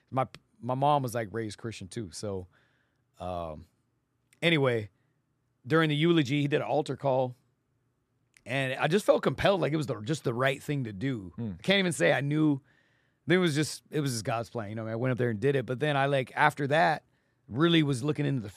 I mean? My my mom was like raised Christian too. So, um, anyway, during the eulogy, he did an altar call, and I just felt compelled, like it was the, just the right thing to do. Mm. I Can't even say I knew. It was just, it was just God's plan. You know, I, mean, I went up there and did it, but then I like, after that, really was looking into the